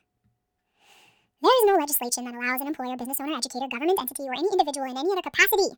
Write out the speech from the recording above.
there is no legislation that allows an employer business owner educator government entity or any individual in any other capacity